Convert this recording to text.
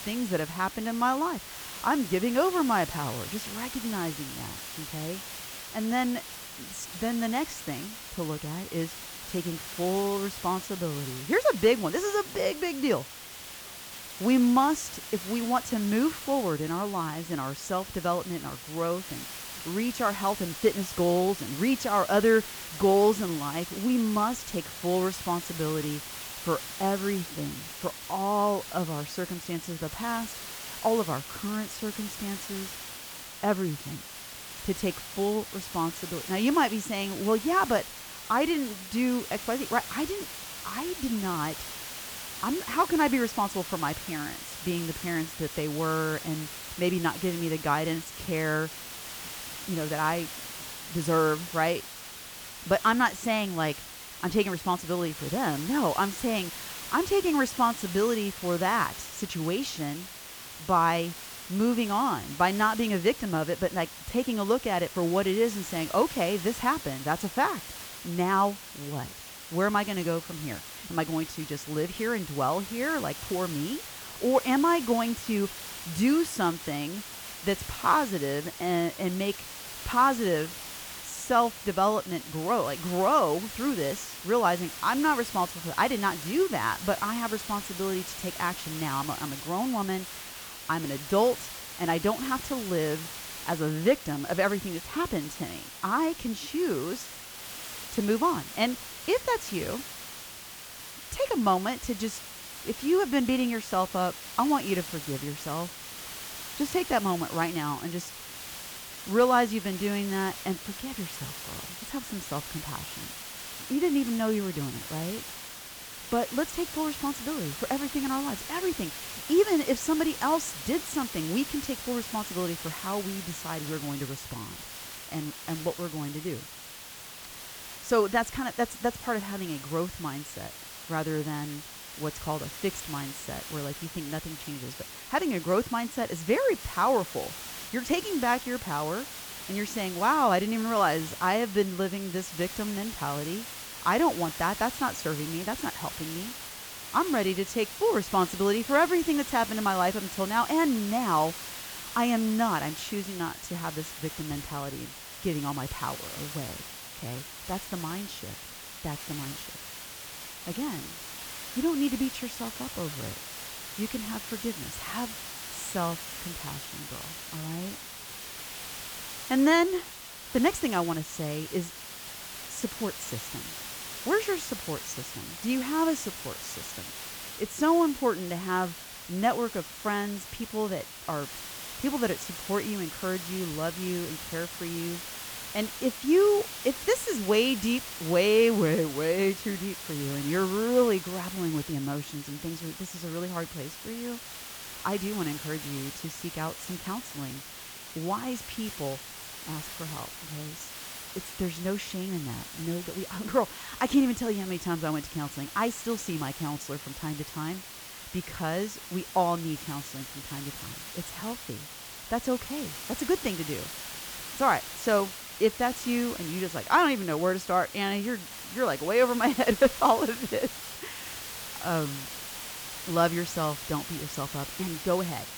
things that have happened in my life. I'm giving over my power, just recognizing that. Okay, and then. Then the next thing to look at is taking full responsibility. Here's a big one. This is a big, big deal. We must, if we want to move forward in our lives and our self development and our growth and reach our health and fitness goals and reach our other goals in life, we must take full responsibility for everything, for all of our circumstances, of the past, all of our current circumstances, everything to take full responsibility. Now you might be saying, "Well, yeah, but I didn't do XYZ, right? I didn't I did not I'm how can I be responsible for my parents being the parents that they were and maybe not giving me the guidance, care, you know, that I deserve, right? But I'm not saying like I'm taking responsibility for them. No, I'm saying I'm taking responsibility for that situation by moving on by not being a victim of it but like taking a look at it for what it is and saying okay this happened that's a fact now what where am i going to go from here am i going to just live here and dwell here like poor me or am i going to do something that's positive and, and make positive self-development grow like grow through this realizing i'm not responsible for that. i did not do that but i have responsibility to take action now i'm a, I'm a grown woman I'm an adult and I don't have to live as a victim of everything that's happened to me. I can choose to move on. And if that's you, take a moment to just, if you have been beating yourself up, I want you to forgive yourself. Just take that moment right now and just realize you've been doing that and forgive yourself, girl. Let's have some self compassion. You didn't even know you were doing it, right? but let's take full responsibility for everything in our lives everything even if somebody else did something we can take full responsibility for how we decide we're going to respond and and what we're going to do so that's kind of that's that's part of having a growth mindset rather than what's called a fixed mindset where like you think nothing changes but having a growth mindset is very powerful you're taking back your power and you're saying wow i didn't even realize i have been living this victim mentality I don't want that that's not serving me that's not helping me i'm ready to take full responsibility for everything that's happened in my life until now and now i am not i'm choosing not to have this victim mentality of giving all my power away okay that's the mind shift that's the mind shift again you don't need to beat yourself up over it you can have forgiveness have self compassion girl all right and then the next thing i want to say is support system where's your support system do you have a support system it's so important to have a network of friends people that are people that support you encourage you love you and care for you and if you if this is way deep way way way too deep for you and you're really grappling with the emotions and things are this is a really hard place for you i do want to encourage you to seek out some counseling wise people ask for help okay it's, there's no shame in that. no we, girl, I can't even tell you how many times I went to counseling. I still see my counselor from time to time because we all need counseling from time to time. It's healthy. That's okay. That's a good thing to do. It's all right. so if that's you and you just like, I don't even know where to start, Anna you're you're like way over my head with all of this. Um, love yourself, don't beat yourself up and go ahead.